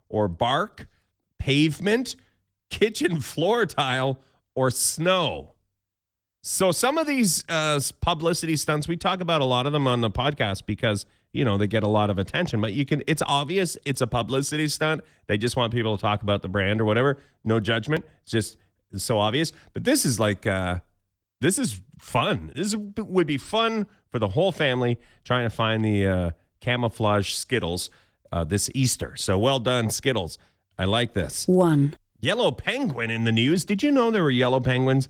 or bark, pavement, kitchen floor tile or snow. So some of these uh publicity stunts we talk about a lot of them on the podcast because you know they get a lot of attention, but you can it's obvious, it's a publicity stunt. They just want people to talk about the brand or whatever. No judgment. It's just it's so obvious. But this is like uh this is fun. This would be fun for the whole family trying to find the uh camouflage skittles uh this Easter. So well done Skittles. I like this. 1 Yellow penguin in the news. Did you know there were yellow penguins?